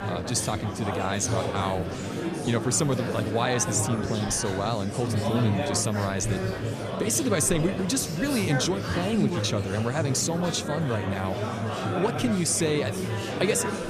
uh, just talking to the guys about how you know for some of the like why is this team playing so well and colton pullman just summarized it basically by saying we, we just really enjoy playing with each other and we're having so much fun right now what can you say i, I guess